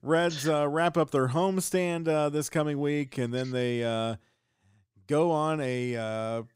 Reds uh, wrap up their homestand uh, this coming week, and then they uh, go on a uh,